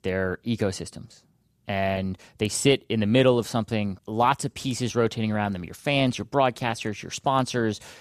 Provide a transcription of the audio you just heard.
they're ecosystems and they sit in the middle of something lots of pieces rotating around them your fans your broadcasters your sponsors